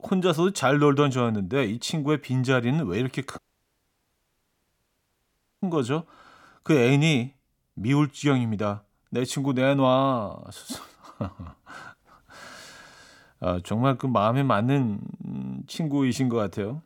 혼자서도 잘 놀던 저였는데 이 친구의 빈자리는 왜 이렇게 큰 거죠 그 애인이 미울 지경입니다 내 친구 내놔 아, 정말 그 마음에 맞는 친구이신 것 같아요.